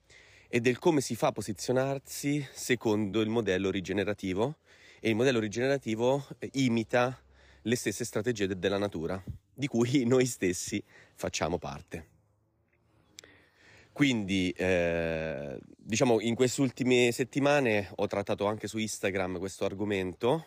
e del come si fa a posizionarsi secondo il modello rigenerativo. E il modello rigenerativo imita le stesse strategie de- della natura, di cui noi stessi facciamo parte. Quindi, eh, diciamo, in queste ultime settimane ho trattato anche su Instagram questo argomento,